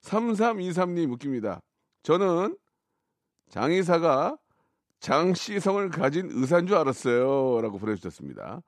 3323님 웃깁니다. 저는 장의사가 장시성을 가진 의인줄 알았어요라고 보내 주셨습니다.